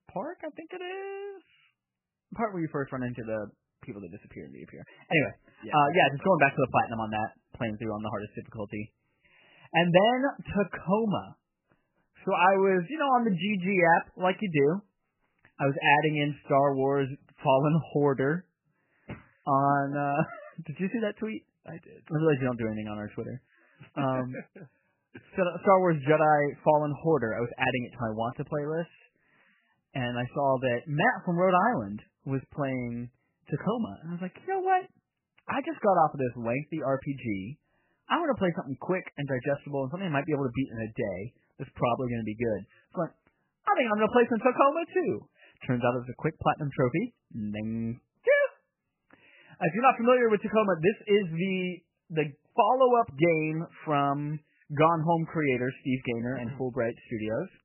park i think it is the part where you first run into the people that disappear and reappear anyway yes, uh, yeah sure. just going back for the platinum on that playing through on the hardest difficulty and then tacoma so i was you know on the gg app like you do i was adding in star wars fallen hoarder on uh did you see that tweet I did. I realize you don't do anything on our Twitter. Um, Star Wars Jedi Fallen Hoarder, I was adding it to my want to playlist, and I saw that Matt from Rhode Island was playing Tacoma. And I was like, you know what? I just got off of this lengthy RPG. I want to play something quick and digestible and something I might be able to beat in a day. That's probably gonna be good. So I'm like, I think I'm gonna play some Tacoma too. Turns out it was a quick platinum trophy. Ning! If you're not familiar with Tacoma, this is the the follow up game from Gone Home creator Steve Gaynor and Fulbright Studios,